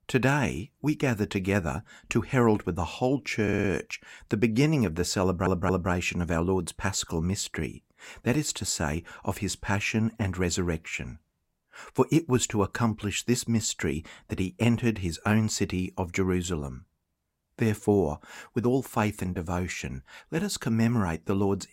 Today we gather together to herald with the whole Church the beginning of the celebration of our Lord's Paschal Mystery, that is to say, of His Passion and Resurrection. For it was to accomplish this mystery that He entered His own city of Jerusalem. Therefore, with all faith and devotion, let us commemorate the Lord's